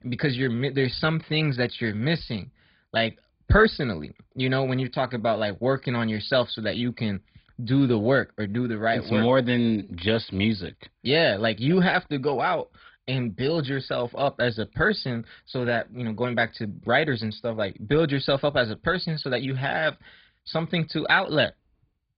because you're there's some things that you're missing like personally you know when you talk about like working on yourself so that you can do the work or do the right it's work. more than just music yeah like you have to go out and build yourself up as a person, so that you know. Going back to writers and stuff like, build yourself up as a person, so that you have something to outlet.